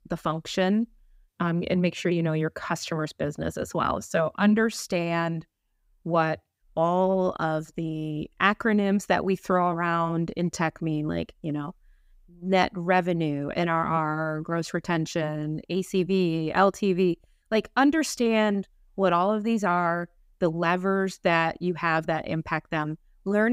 the function, um, and make sure you know your customer's business as well. So understand what. All of the acronyms that we throw around in tech mean like, you know, net revenue, NRR, gross retention, ACV, LTV, like understand what all of these are, the levers that you have that impact them.